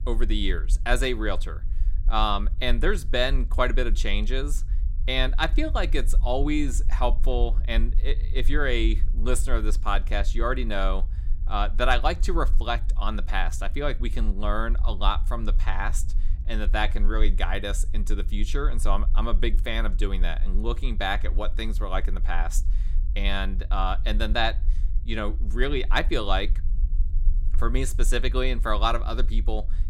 over the years as a realtor um, and there's been quite a bit of changes and i feel like it's always helpful and if you're a listener of this podcast you already know uh, that i like to reflect on the past i feel like we can learn a lot from the past and that that can really guide us into the future and so i'm, I'm a big fan of doing that and looking back at what things were like in the past and uh, and then that you know really i feel like for me specifically and for a lot of other people